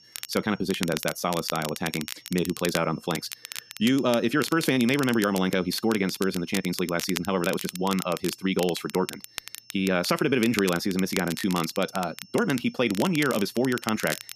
So, kind of positioned as that Sala style attacking mid who plays out on the flanks. You, uh, if you're a Spurs fan, you may remember Yarmolenko. He scored against Spurs in the Champions League last season. However, that was just one of his three goals for Dortmund. He uh, suffered a bit of injury last season, missing out in two months. But uh, Dortmund, he played one year of his four-year contract,